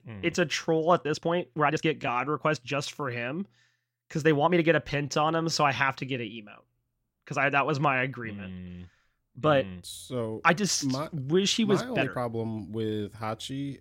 it's a troll at this point where i just get god requests just for him because they want me to get a pint on him so i have to get an emote because i that was my agreement mm. but mm. so i just my, wish he was my better. my problem with hachi